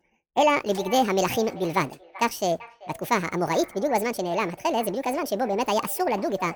אלא לבגדי המלכים בלבד. כך ש... בתקופה האמוראית, בדיוק בזמן שנעלם התכלת, זה בדיוק הזמן שבו באמת היה אסור לדוג את,